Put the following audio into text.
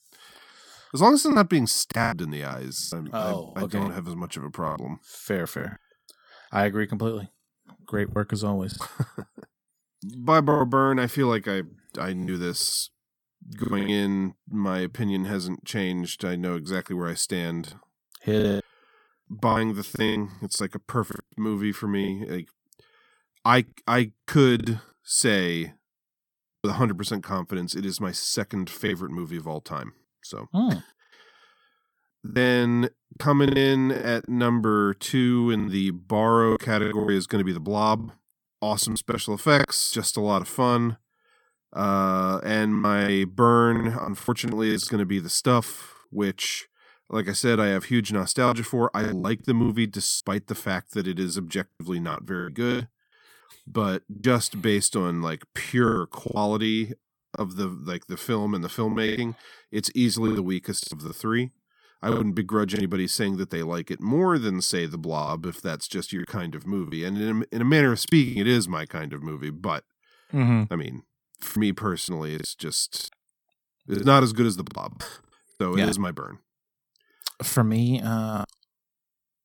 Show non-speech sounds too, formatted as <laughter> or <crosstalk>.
as long as I'm not being stabbed in the eyes I'm, oh, i, I okay. don't have as much of a problem fair fair i agree completely great work as always <laughs> bye borrow burn i feel like i I knew this going in. My opinion hasn't changed. I know exactly where I stand. Hit it. Buying the thing, it's like a perfect movie for me. Like I I could say with 100% confidence it is my second favorite movie of all time. So, oh. then coming in at number 2 in the borrow category is going to be The Blob. Awesome special effects, just a lot of fun. Uh, and my burn unfortunately is going to be the stuff which, like I said, I have huge nostalgia for. I like the movie despite the fact that it is objectively not very good. But just based on like pure quality of the like the film and the filmmaking, it's easily the weakest of the three. I wouldn't begrudge anybody saying that they like it more than say the Blob, if that's just your kind of movie. And in a, in a manner of speaking, it is my kind of movie. But mm-hmm. I mean. For me personally, it's just it's not as good as the blob. So it <laughs> yeah. is my burn. For me, uh